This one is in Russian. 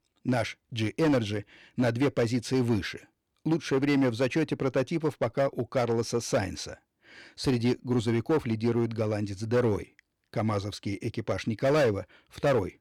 Наш G-Energy на две позиции выше. Лучшее время в зачете прототипов пока у Карлоса Сайнса. Среди грузовиков лидирует голландец Дерой. Камазовский экипаж Николаева – второй.